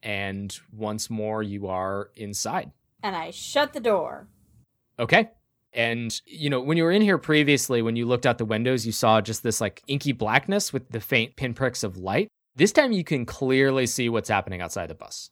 and once more you are inside and i shut the door okay and, you know, when you were in here previously, when you looked out the windows, you saw just this like inky blackness with the faint pinpricks of light. This time you can clearly see what's happening outside the bus.